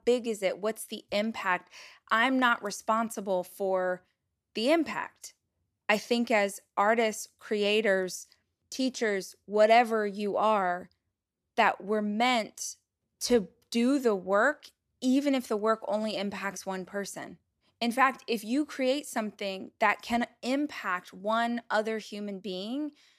big is it, what's the impact. I'm not responsible for the impact. I think as artists, creators, teachers whatever you are that were meant to do the work even if the work only impacts one person in fact if you create something that can impact one other human being